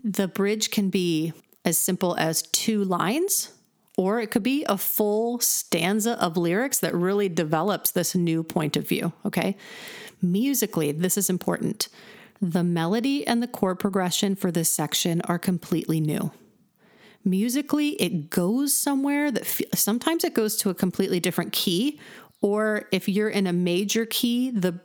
The bridge can be as simple as two lines or it could be a full stanza of lyrics that really develops this new point of view okay musically this is important the melody and the chord progression for this section are completely new musically it goes somewhere that f- sometimes it goes to a completely different key or if you're in a major key